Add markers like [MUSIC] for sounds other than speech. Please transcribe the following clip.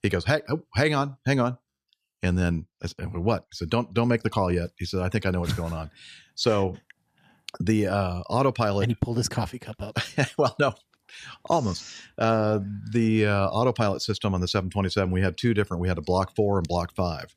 he goes, "Hey, oh, hang on, hang on." And then, I said, what? He said, "Don't don't make the call yet." He said, "I think I know what's going on." [LAUGHS] so the uh, autopilot, and he pulled his coffee cup up. [LAUGHS] well, no. Almost. Uh, the uh, autopilot system on the 727, we had two different. We had a Block 4 and Block 5.